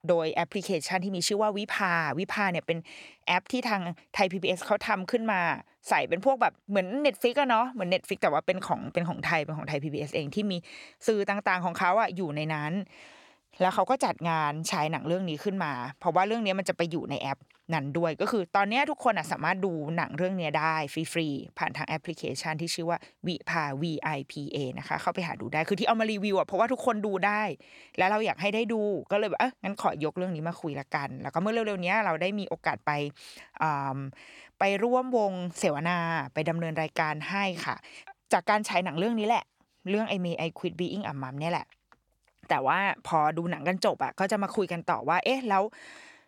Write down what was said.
ดยแอปพลิเคชันที่มีชื่อว่าวิภาวิภาเนี่ยเป็นแอปที่ทางไทยพีบีเอสเขาทำขึ้นมาใส่เป็นพวกแบบเหมือนเน็ตฟิกอะเนาะเหมือนเน็ตฟิกแต่ว่าเป็นของเป็นของไทยเป็นของไทยพีบีเอเองที่มีซืรอต่างๆของเขาอะอยู่ในน,นั้นแล้วเขาก็จัดงานฉายหนังเรื่องนี้ขึ้นมาเพราะว่าเรื่องนี้มันจะไปอยู่ในแอปนันด้วยก็คือตอนนี้ทุกคนสามารถดูหนังเรื่องนี้ได้ฟรีๆผ่านทางแอปพลิเคชันที่ชื่อว่าวิภา VIPA นะคะเข้าไปหาดูได้คือที่เอามารีวิวเพราะว่าทุกคนดูได้แล้วเราอยากให้ได้ดูก็เลยเอะงันขอยกเรื่องนี้มาคุยละกันแล้วก็เมื่อเร็วๆนี้เราได้มีโอกาสไปไปร่วมวงเสวนาไปดำเนินรายการให้ค่ะจากการฉายหนังเรื่องนี้แหละเรื่องไอเมย์ไอควิดบีอิงอัมมัมเนี่ยแหละแต่ว่าพอดูหนังกันจบอ่ะก็จะมาคุยกันต่อว่าเอ๊ะแล้วเ